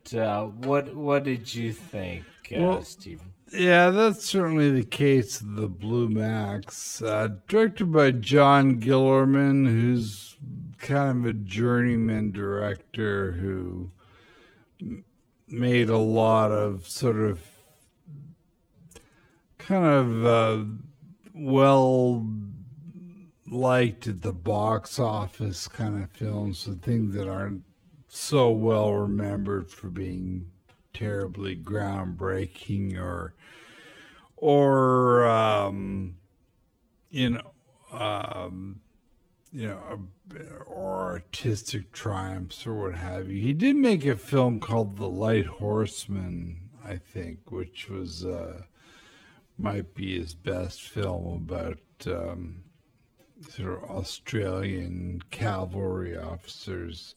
uh, what what did you think well, uh, yeah that's certainly the case of the blue max uh, directed by john gillerman who's kind of a journeyman director who m- made a lot of sort of kind of uh, well liked at the box office kind of films the things that aren't so well remembered for being terribly groundbreaking or or um you know um you know, or artistic triumphs, or what have you. He did make a film called *The Light Horseman, I think, which was a uh, might be his best film about um, sort of Australian cavalry officers